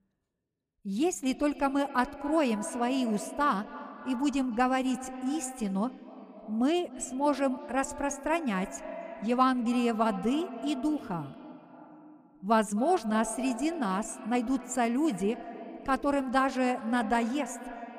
Если только мы откроем свои уста и будем говорить истину, мы сможем распространять... Евангелие воды и духа. Возможно, среди нас найдутся люди, которым даже надоест